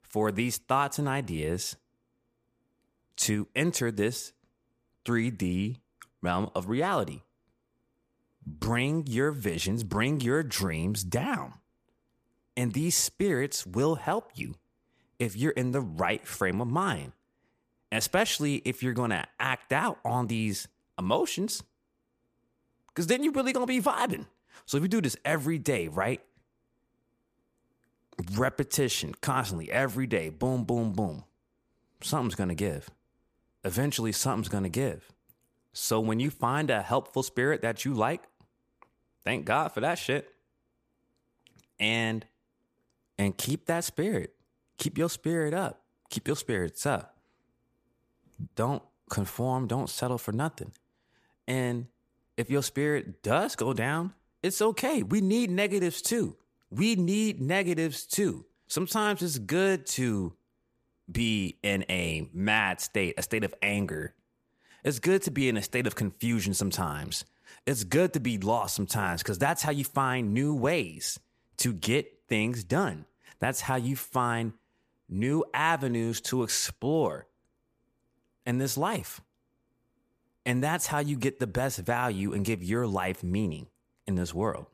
For these thoughts and ideas to enter this 3D realm of reality. Bring your visions, bring your dreams down. And these spirits will help you if you're in the right frame of mind, especially if you're gonna act out on these emotions, because then you're really gonna be vibing. So if you do this every day, right? repetition constantly every day boom boom boom something's gonna give eventually something's gonna give so when you find a helpful spirit that you like thank god for that shit and and keep that spirit keep your spirit up keep your spirits up don't conform don't settle for nothing and if your spirit does go down it's okay we need negatives too we need negatives too. Sometimes it's good to be in a mad state, a state of anger. It's good to be in a state of confusion sometimes. It's good to be lost sometimes because that's how you find new ways to get things done. That's how you find new avenues to explore in this life. And that's how you get the best value and give your life meaning in this world.